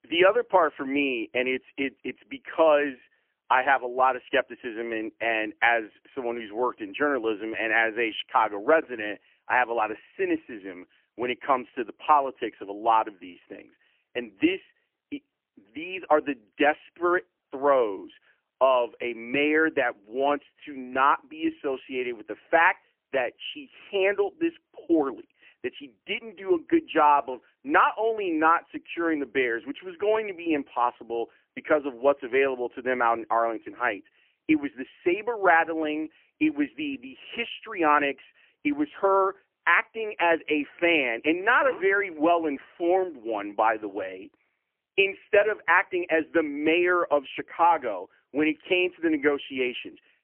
The other part for me, and it's it it's because I have a lot of skepticism in, and as someone who's worked in journalism and as a Chicago resident, I have a lot of cynicism when it comes to the politics of a lot of these things and this it, these are the desperate throes of a mayor that wants to not be associated with the fact that she handled this poorly that she didn't do a good job of not only not securing the bears which was going to be impossible because of what's available to them out in Arlington Heights it was the saber rattling it was the the histrionics it was her Acting as a fan and not a very well informed one, by the way, instead of acting as the mayor of Chicago when it came to the negotiations,